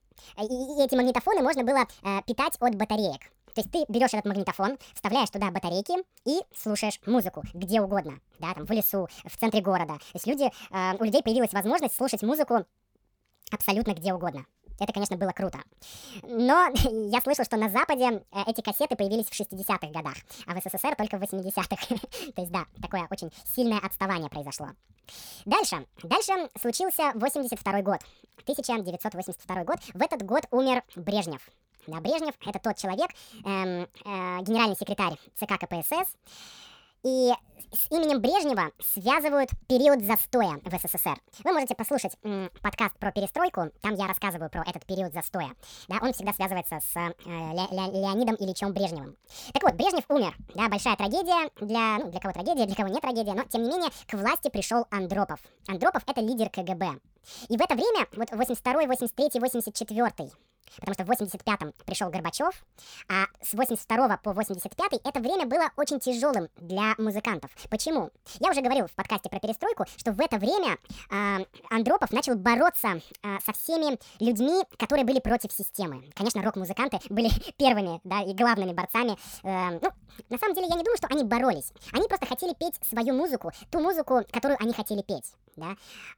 И эти магнитофоны можно было э, питать от батареек. То есть ты берешь этот магнитофон, вставляешь туда батарейки и слушаешь музыку где угодно, да, там в лесу, в центре города. То есть люди, э, у людей появилась возможность слушать музыку абсолютно где угодно. Это, конечно, было круто. Но я слышал, что на Западе эти кассеты появились в 60-х годах, а в СССР только в 80-х. То есть, да, такое очень сильное отставание произошло. Дальше. Дальше случился 82-й год. 1982 год. В этот год умер Брежнев. Да, Брежнев – это тот человек, э- э, генеральный секретарь ЦК КПСС, и с именем Брежнева связывают период застоя в СССР. Вы можете послушать э- подкаст про перестройку, там я рассказываю про этот период застоя. Да, он всегда связывается с э- Ле- Ле- Леонидом Ильичом Брежневым. Так вот, Брежнев умер. Да, большая трагедия для... Ну, для кого трагедия, для кого не трагедия. Но, тем не менее, к власти пришел Андропов. Андропов — это лидер КГБ. И в это время, вот, 82-й, 83-й, 84-й, потому что в 85-м пришел Горбачев, а с 82 по 85 это время было очень тяжелым для музыкантов почему я уже говорил в подкасте про перестройку что в это время э, Андропов начал бороться э, со всеми людьми которые были против системы конечно рок музыканты были первыми да и главными борцами э, ну на самом деле, я не думаю, что они боролись. Они просто хотели петь свою музыку, ту музыку, которую они хотели петь. Да?